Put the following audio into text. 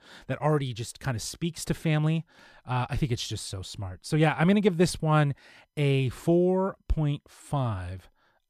that already just kind of speaks to family uh, i think it's just so smart so yeah i'm gonna give this one a